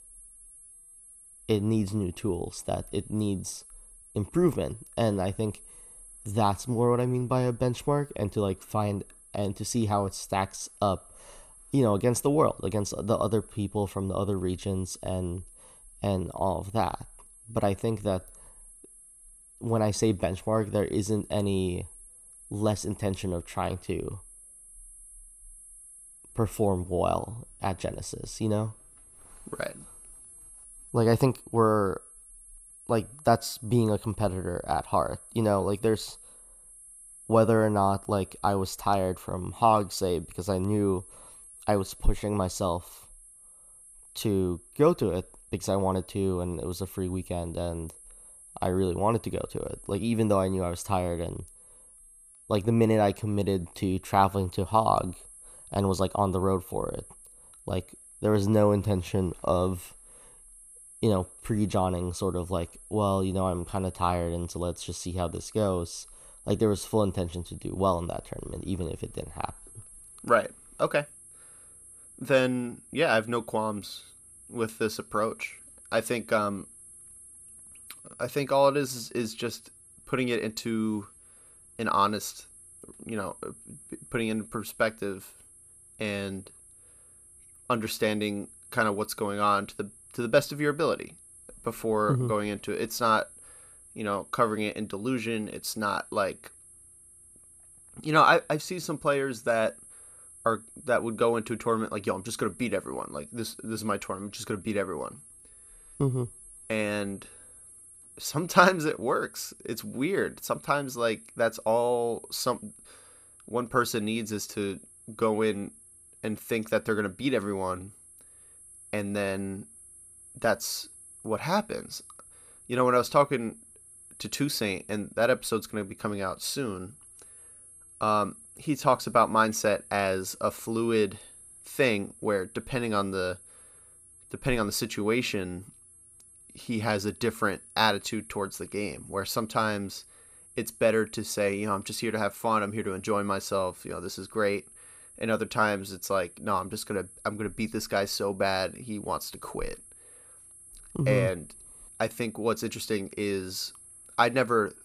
it needs new tools that it needs improvement and i think that's more what i mean by a benchmark and to like find and to see how it stacks up you know against the world against the other people from the other regions and and all of that but i think that when i say benchmark there isn't any less intention of trying to Perform well at Genesis, you know? Right. Like, I think we're like, that's being a competitor at heart, you know? Like, there's whether or not, like, I was tired from Hog, say, because I knew I was pushing myself to go to it because I wanted to, and it was a free weekend, and I really wanted to go to it. Like, even though I knew I was tired, and like, the minute I committed to traveling to Hog, and was like on the road for it like there was no intention of you know pre-jawning sort of like well you know i'm kind of tired and so let's just see how this goes like there was full intention to do well in that tournament even if it didn't happen right okay then yeah i have no qualms with this approach i think um i think all it is is just putting it into an honest you know putting in perspective and understanding kind of what's going on to the to the best of your ability before mm-hmm. going into it. It's not you know covering it in delusion. It's not like you know I I've seen some players that are that would go into a tournament like yo I'm just gonna beat everyone like this this is my tournament I'm just gonna beat everyone mm-hmm. and sometimes it works. It's weird. Sometimes like that's all some one person needs is to go in. And think that they're gonna beat everyone, and then that's what happens. You know, when I was talking to Toussaint, and that episode's gonna be coming out soon. Um, he talks about mindset as a fluid thing, where depending on the depending on the situation, he has a different attitude towards the game. Where sometimes it's better to say, you know, I'm just here to have fun. I'm here to enjoy myself. You know, this is great. And other times it's like, no, I'm just gonna I'm gonna beat this guy so bad he wants to quit. Mm-hmm. And I think what's interesting is I'd never